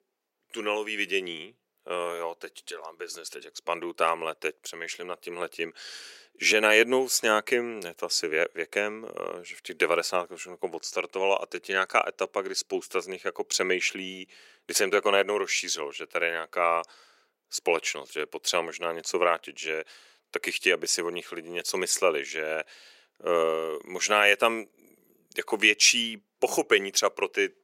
tunelový vidění. Jo, teď dělám biznes, teď expanduju tamhle, teď přemýšlím nad tímhletím. Že najednou s nějakým je to asi vě, věkem, že v těch 90 všechno odstartovalo a teď je nějaká etapa, kdy spousta z nich jako přemýšlí, když se jim to jako najednou rozšířilo, že tady je nějaká společnost, že je potřeba možná něco vrátit. Že taky chtějí, aby si o nich lidi něco mysleli, že uh, možná je tam jako větší pochopení třeba pro ty